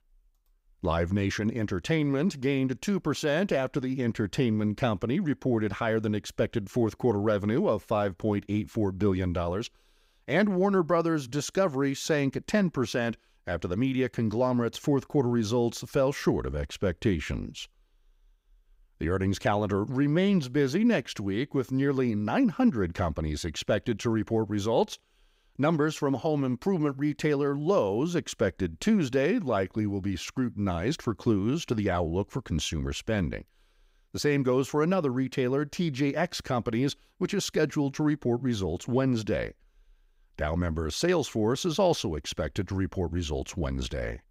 Live Nation Entertainment gained 2% after the entertainment company reported higher than expected fourth quarter revenue of 5.84 billion dollars, and Warner Brothers Discovery sank 10% after the media conglomerate's fourth quarter results fell short of expectations. The earnings calendar remains busy next week with nearly 900 companies expected to report results. Numbers from home improvement retailer Lowe's expected Tuesday likely will be scrutinized for clues to the outlook for consumer spending. The same goes for another retailer, TJX Companies, which is scheduled to report results Wednesday. Dow member Salesforce is also expected to report results Wednesday.